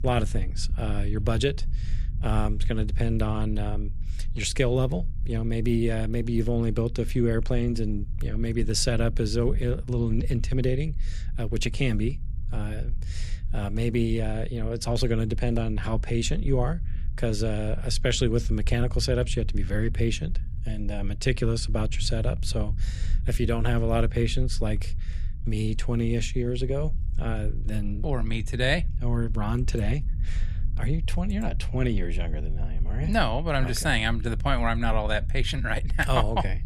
a lot of things. Uh, your budget. Um, it's going to depend on um, your skill level. You know, maybe uh, maybe you've only built a few airplanes, and you know, maybe the setup is a little intimidating, uh, which it can be. Uh, uh, maybe uh, you know, it's also going to depend on how patient you are, because uh, especially with the mechanical setups, you have to be very patient and uh, meticulous about your setup. So, if you don't have a lot of patience, like me twenty-ish years ago, uh, then or me today or Ron today, are you twenty? You're not twenty years younger than I am, are you? No, but I'm okay. just saying I'm to the point where I'm not all that patient right now. Oh, okay,